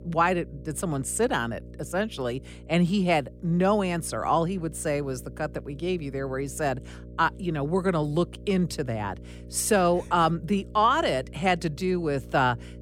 why did did someone sit on it essentially and he had no answer all he would say was the cut that we gave you there where he said uh, you know we're going to look into that so um, the audit had to do with uh,